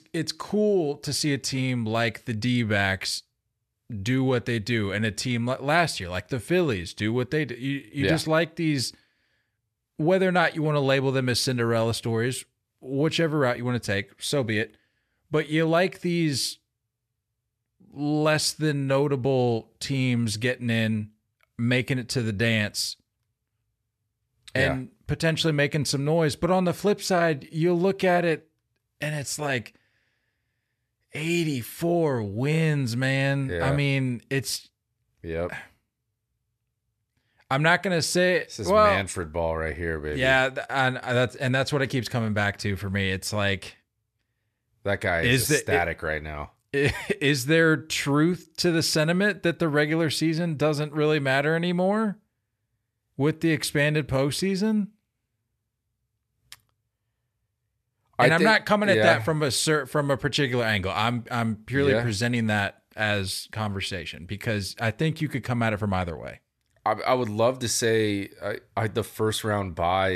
it's cool to see a team like the D backs do what they do, and a team like last year, like the Phillies, do what they do. You, you yeah. just like these, whether or not you want to label them as Cinderella stories, whichever route you want to take, so be it. But you like these less than notable teams getting in, making it to the dance. Yeah. And potentially making some noise, but on the flip side, you look at it, and it's like eighty four wins, man. Yeah. I mean, it's. Yep. I'm not gonna say this is well, Manfred ball right here, baby. Yeah, and that's and that's what it keeps coming back to for me. It's like that guy is ecstatic the, right now. Is there truth to the sentiment that the regular season doesn't really matter anymore? With the expanded postseason. And I I'm think, not coming at yeah. that from a certain, from a particular angle. I'm I'm purely yeah. presenting that as conversation because I think you could come at it from either way. I, I would love to say I, I the first round buy